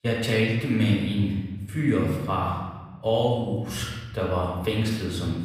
Jeg talte med en fyr fra Aarhus, der var fængslet som